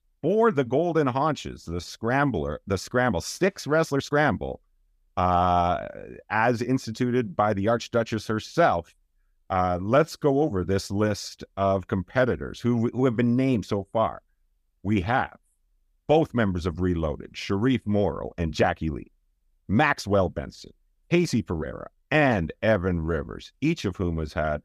or the golden haunches, the scrambler, the scramble, six wrestlers scramble, uh, as instituted by the Archduchess herself. Uh, let's go over this list of competitors who who have been named so far. We have both members of Reloaded, Sharif Morrell and Jackie Lee. Maxwell Benson, Casey Pereira, and Evan Rivers, each of whom has had